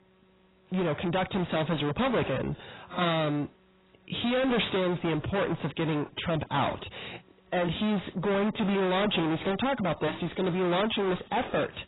you know conduct himself as a republican um. He understands the importance of getting Trump out. And he's going to be launching, and he's going to talk about this, he's going to be launching this effort